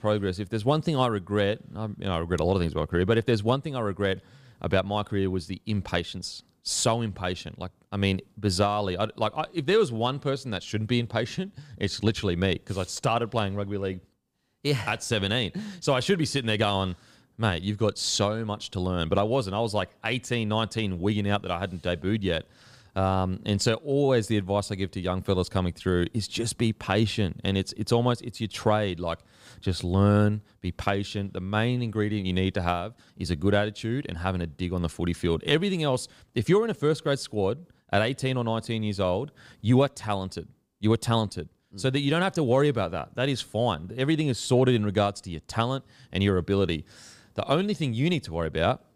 If there's one thing I regret, you know, I regret a lot of things about my career. But if there's one thing I regret about my career, was the impatience. So impatient, like. I mean, bizarrely, I, like I, if there was one person that shouldn't be impatient, it's literally me. Cause I started playing rugby league yeah. at 17. So I should be sitting there going, mate, you've got so much to learn. But I wasn't, I was like 18, 19, wigging out that I hadn't debuted yet. Um, and so always the advice I give to young fellas coming through is just be patient. And it's it's almost, it's your trade. Like just learn, be patient. The main ingredient you need to have is a good attitude and having a dig on the footy field. Everything else, if you're in a first grade squad, at 18 or 19 years old you are talented you are talented mm. so that you don't have to worry about that that is fine everything is sorted in regards to your talent and your ability the only thing you need to worry about